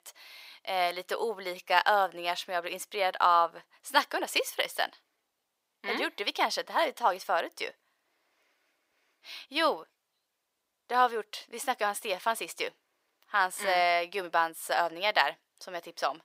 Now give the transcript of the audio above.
Eh, lite olika övningar som jag blev inspirerad av. Snacka om mm. Eller gjort det sist förresten. Det gjorde vi kanske, det här har vi tagit förut ju. Jo, det har vi gjort. Vi snackade om Stefan sist ju. Hans mm. eh, gummibandsövningar där som jag tipsade om.